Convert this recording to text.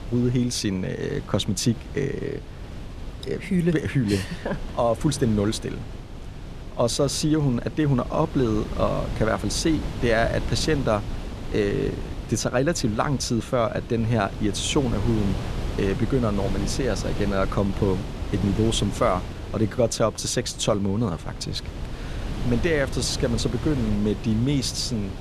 rydde hele sin kosmetik- Hylde. Hylde. og fuldstændig nulstille. Og så siger hun, at det hun har oplevet, og kan i hvert fald se, det er, at patienter... Øh, det tager relativt lang tid før, at den her irritation af huden øh, begynder at normalisere sig igen, og komme på et niveau som før. Og det kan godt tage op til 6-12 måneder, faktisk. Men derefter så skal man så begynde med de mest